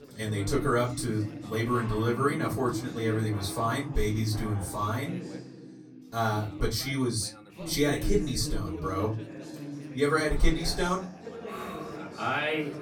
and they took her up to labor and delivery now fortunately everything was fine baby's doing fine uh, but she was she had a kidney stone bro you ever had a kidney stone i